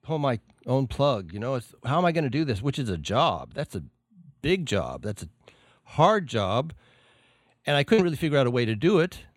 pull my own plug? You know, it's, how am I going to do this? Which is a job. That's a big job. That's a hard job. And I couldn't really figure out a way to do it